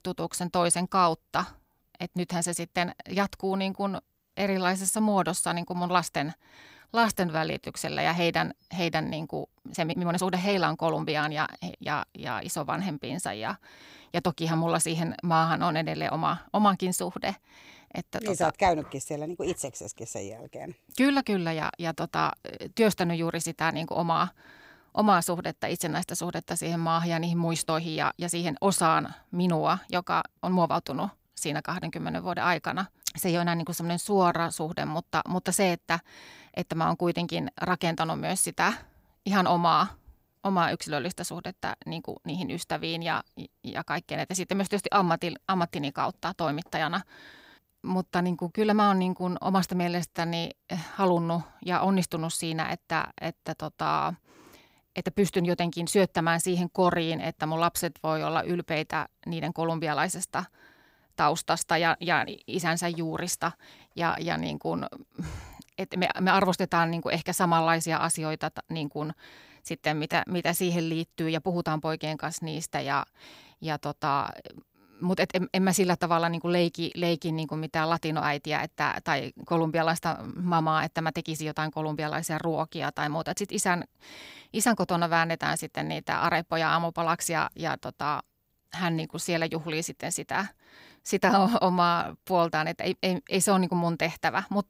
tutuksen toisen kautta, että nythän se sitten jatkuu niin kuin erilaisessa muodossa niin kuin mun lasten, lasten välityksellä ja heidän... heidän niin kuin se, millainen suhde heillä on Kolumbiaan ja, ja, ja isovanhempiinsa. Ja, ja tokihan mulla siihen maahan on edelleen oma, omankin suhde. Että niin tuota, sä oot käynytkin siellä niin itsekseskin sen jälkeen. Kyllä, kyllä. Ja, ja tota, työstänyt juuri sitä niin omaa, omaa suhdetta, itsenäistä suhdetta siihen maahan ja niihin muistoihin ja, ja, siihen osaan minua, joka on muovautunut siinä 20 vuoden aikana. Se ei ole enää niin semmoinen suora suhde, mutta, mutta, se, että, että mä oon kuitenkin rakentanut myös sitä Ihan omaa, omaa yksilöllistä suhdetta niin kuin niihin ystäviin ja, ja kaikkeen. Et ja sitten myös tietysti ammatin, ammattini kautta toimittajana. Mutta niin kuin, kyllä mä oon niin kuin omasta mielestäni halunnut ja onnistunut siinä, että, että, tota, että pystyn jotenkin syöttämään siihen koriin, että mun lapset voi olla ylpeitä niiden kolumbialaisesta taustasta ja, ja isänsä juurista. Ja, ja niin kuin, me, me arvostetaan niin kuin ehkä samanlaisia asioita... Niin kuin, sitten mitä, mitä, siihen liittyy ja puhutaan poikien kanssa niistä ja, ja tota, mut et en, en, mä sillä tavalla niinku leiki, leiki niinku mitään latinoäitiä että, tai kolumbialaista mamaa, että mä tekisin jotain kolumbialaisia ruokia tai muuta. Sitten isän, isän, kotona väännetään sitten niitä arepoja, aamupalaksia ja, ja tota, hän niin kuin siellä juhlii sitten sitä, sitä omaa puoltaan, että ei, ei, ei se ole niin kuin mun tehtävä,